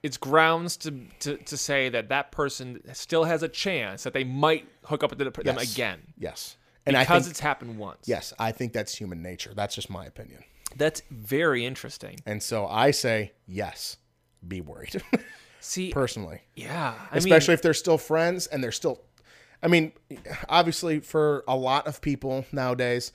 It's grounds to, to to say that that person still has a chance that they might hook up with them, yes, them again. Yes, and because I think, it's happened once. Yes, I think that's human nature. That's just my opinion. That's very interesting. And so I say yes. Be worried. See, personally, yeah, I especially mean, if they're still friends and they're still. I mean obviously for a lot of people nowadays